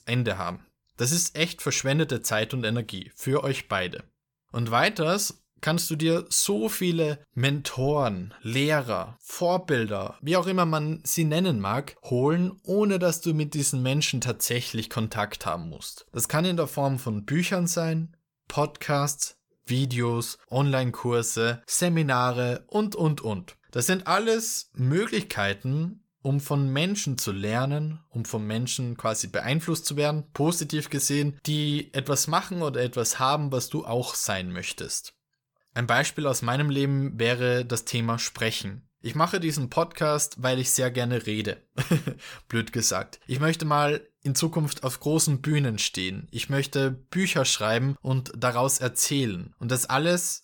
Ende haben. Das ist echt verschwendete Zeit und Energie für euch beide. Und weiters kannst du dir so viele Mentoren, Lehrer, Vorbilder, wie auch immer man sie nennen mag, holen, ohne dass du mit diesen Menschen tatsächlich Kontakt haben musst. Das kann in der Form von Büchern sein, Podcasts, Videos, Online-Kurse, Seminare und, und, und. Das sind alles Möglichkeiten, um von Menschen zu lernen, um von Menschen quasi beeinflusst zu werden, positiv gesehen, die etwas machen oder etwas haben, was du auch sein möchtest. Ein Beispiel aus meinem Leben wäre das Thema Sprechen. Ich mache diesen Podcast, weil ich sehr gerne rede. Blöd gesagt. Ich möchte mal in Zukunft auf großen Bühnen stehen. Ich möchte Bücher schreiben und daraus erzählen. Und das alles